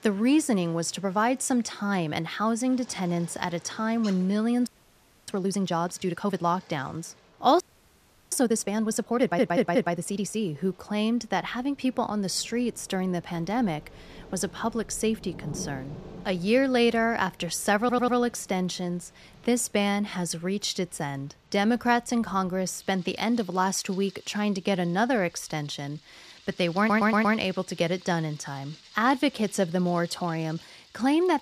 The reasoning was to provide some time and housing to tenants at a time when millions were losing jobs due to COVID lockdowns. Also, this ban was supported by the CDC, who claimed that having people on the streets during the pandemic was a public safety concern. A year later, after several extensions, this ban has reached its end. Democrats in Congress spent the end of last week trying to get another extension, but they weren't able to get it done in time. Advocates of the moratorium claim that